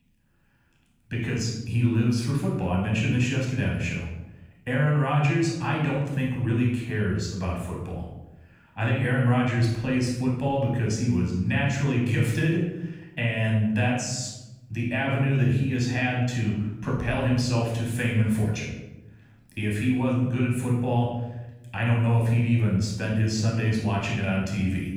Because he lives for football. I mentioned this yesterday on the show. Aaron Rodgers I don't think really cares about football. I think Aaron Rodgers plays football because he was naturally gifted, and that's the avenue that he has had to propel himself to fame and fortune. If he wasn't good at football, I don't know if he'd even spend his Sundays watching it on TV